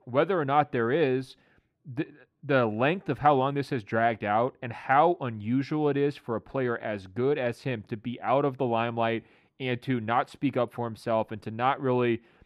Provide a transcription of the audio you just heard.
whether or not there is. Th- the length of how long this has dragged out and how unusual it is for a player as good as him to be out of the limelight and to not speak up for himself and to not really